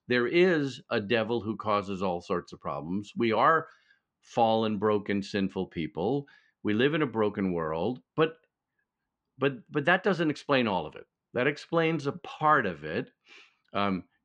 There is a devil who causes all sorts of problems. We are fallen, broken, sinful people. We live in a broken world, but. But, but that doesn't explain all of it. That explains a part of it. Um,